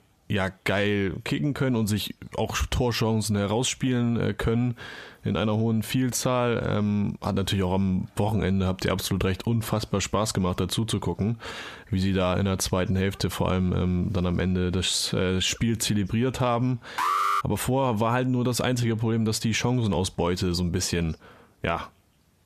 ja geil kicken können und sich auch Torchancen herausspielen können in einer hohen Vielzahl. Ähm, hat natürlich auch am Wochenende habt ihr absolut recht unfassbar Spaß gemacht, dazu zu gucken wie sie da in der zweiten Hälfte vor allem ähm, dann am Ende das äh, Spiel zelebriert haben. Aber vorher war halt nur das einzige Problem, dass die Chancenausbeute so ein bisschen ja